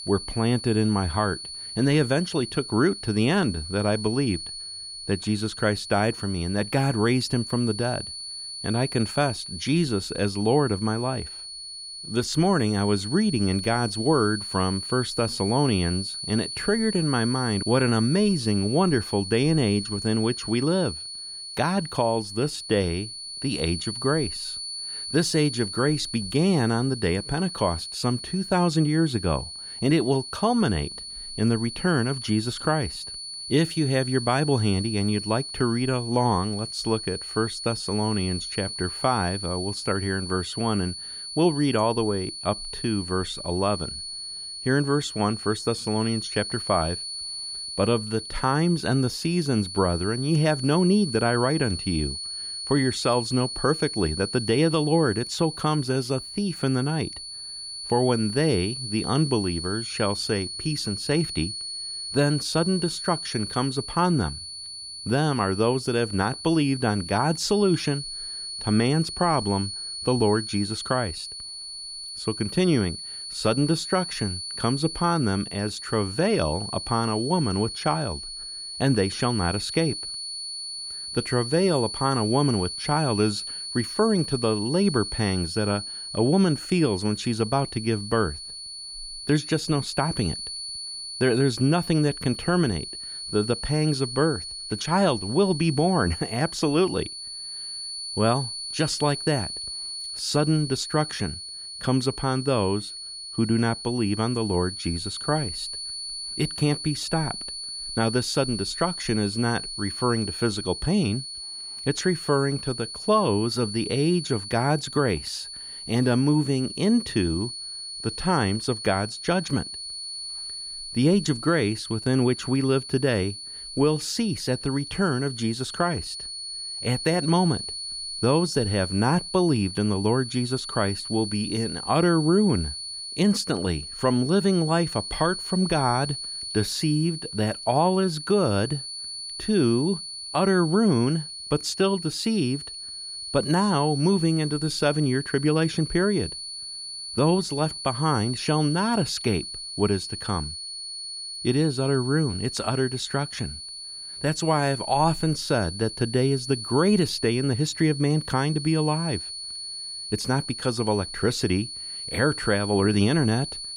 were planted in my heart. And they eventually took root to the end that I believed, that Jesus Christ died for me, and that God raised him from the dead. And I confessed Jesus as Lord of my life. This morning I was reading in God's Word from 1 Thessalonians, and it triggered in my mind what an amazing, wonderful day and age within which we live. God calls this day the Age of Grace. This Age of Grace began on the day of Pentecost, some two thousand years ago, and it will culminate. In the return of Jesus Christ. If you have your Bible handy and you'd like to read along, let's look at First Thessalonians chapter 5. Uh, we'll start here in verse 1 and we'll read all the way up to verse 11. Here in verse 1, 1 Thessalonians chapter 5 But of the times and the seasons, brethren, ye have no need that I write unto you, for yourselves know perfectly that the day of the Lord, it so comes as a thief in the night. For when they, the unbelievers, shall say, Peace and safety, then sudden destruction comes upon them. Them are those that have not believed on God's solution to man's problem, the Lord Jesus Christ." So continuing, sudden destruction comes upon them as travail upon a woman with child, and they shall not escape. The travail upon a woman with child is referring to the labor pangs that a a woman feels when she's about to give birth. There's just no stopping it. There's nothing that can terminate the, the pangs of birth. The child will be born, absolutely. Well, just like that, sudden destruction comes upon those who do not believe on the Lord Jesus Christ. It can't be stopped. Now, this sudden destruction is not referring to physical pain, it's referring to the close of the age of God's grace and a moving into the times of God's judgment. The age of grace within which we live today will cease at the return of Jesus Christ. At that moment, those that have not believed in the Lord Jesus Christ will be in utter ruin, instantly, from living life apart from God. Deceived that all is good, to utter ruin, but still deceived, but now moving into the seven year tribulation period. Those left behind shall not escape what is to come. It is utter ruin, it's utter destruction. That's why I have often said that today is the greatest day in the history of mankind to be alive. It's not because of electricity, air travel, or the internet.